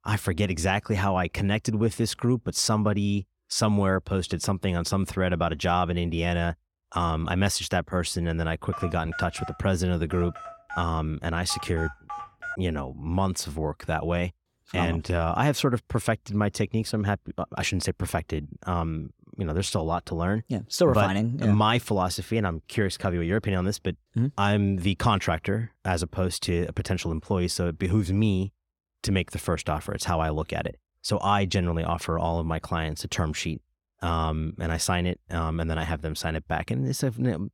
I forget exactly how I connected with this group, but somebody somewhere posted something on some thread about a job in Indiana. Um, I messaged that person and then I quickly got in touch with the president of the group um, and I secured, you know, months of work that way. Oh, and no. uh, I have sort of perfected my techniques. So I'm happy, I shouldn't say perfected. Um, you know, there's still a lot to learn. Yeah, still refining. Yeah. My philosophy, and I'm curious, Kavi, what your opinion on this, but mm-hmm. I'm the contractor as opposed to a potential employee. So it behooves me to make the first offer. It's how I look at it. So I generally offer all of my clients a term sheet, um, and I sign it. Um, and then I have them sign it back and this